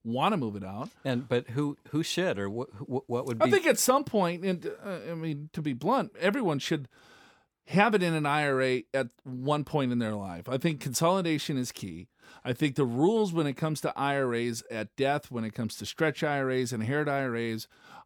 want to move it out and but who who should or wh- wh- what would be i think at some point and uh, i mean to be blunt everyone should have it in an IRA at one point in their life. I think consolidation is key. I think the rules when it comes to IRAs at death, when it comes to stretch IRAs and inherited IRAs,